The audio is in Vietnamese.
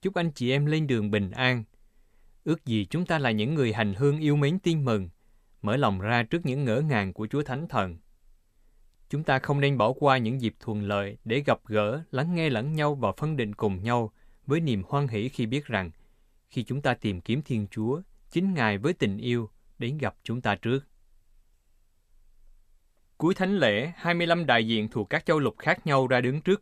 chúc anh chị em lên đường bình an. Ước gì chúng ta là những người hành hương yêu mến tin mừng, mở lòng ra trước những ngỡ ngàng của Chúa Thánh Thần. Chúng ta không nên bỏ qua những dịp thuận lợi để gặp gỡ, lắng nghe lẫn nhau và phân định cùng nhau với niềm hoan hỷ khi biết rằng khi chúng ta tìm kiếm Thiên Chúa, chính Ngài với tình yêu đến gặp chúng ta trước. Cuối thánh lễ, 25 đại diện thuộc các châu lục khác nhau ra đứng trước